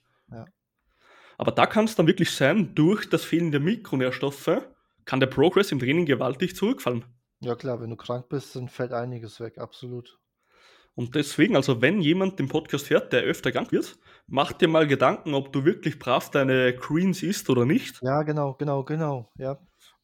Ja. Aber da kann es dann wirklich sein, durch das Fehlen der Mikronährstoffe kann der Progress im Training gewaltig zurückfallen. Ja, klar, wenn du krank bist, dann fällt einiges weg, absolut. Und deswegen, also wenn jemand den Podcast hört, der öfter krank wird, mach dir mal Gedanken, ob du wirklich brav deine Greens isst oder nicht. Ja, genau, genau, genau, ja.